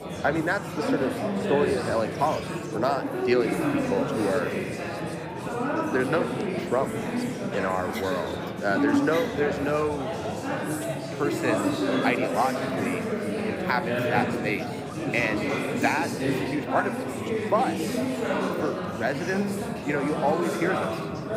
I mean, that's the sort of story of LA politics. We're not dealing with people who are, there's no Trump. In our world, uh, there's no there's no person ideologically who inhabits that space, and that was a huge part of this. But for residents, you know, you always hear this: